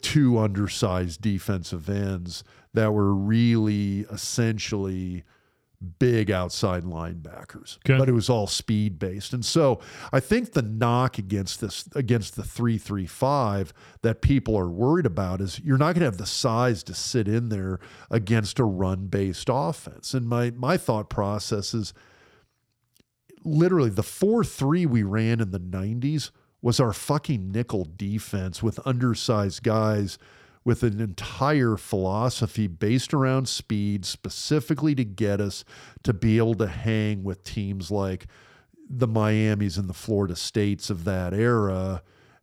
two undersized defensive ends that were really essentially. Big outside linebackers, okay. but it was all speed based, and so I think the knock against this, against the three-three-five, that people are worried about is you're not going to have the size to sit in there against a run-based offense. And my my thought process is, literally, the four-three we ran in the '90s was our fucking nickel defense with undersized guys with an entire philosophy based around speed specifically to get us to be able to hang with teams like the Miami's and the Florida States of that era